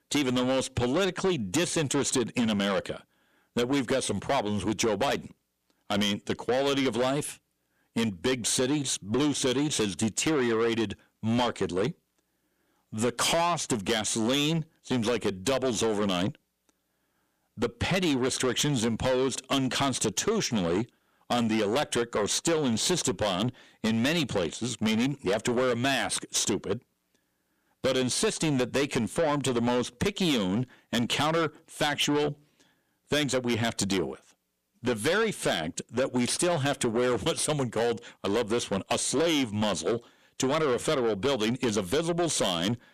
to even the most politically disinterested in America that we've got some problems with Joe Biden. I mean, the quality of life in big cities, blue cities, has deteriorated markedly. The cost of gasoline seems like it doubles overnight. The petty restrictions imposed unconstitutionally on the electric are still insist upon in many places meaning you have to wear a mask stupid but insisting that they conform to the most picayune and counterfactual things that we have to deal with the very fact that we still have to wear what someone called i love this one a slave muzzle to enter a federal building is a visible sign